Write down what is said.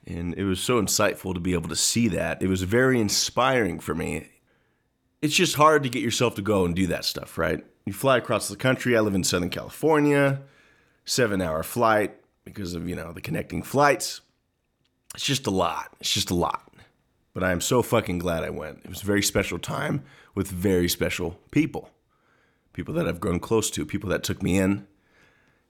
and it was so insightful to be able to see that it was very inspiring for me it's just hard to get yourself to go and do that stuff right you fly across the country i live in southern california seven hour flight because of you know the connecting flights it's just a lot it's just a lot but I am so fucking glad I went. It was a very special time with very special people people that I've grown close to, people that took me in.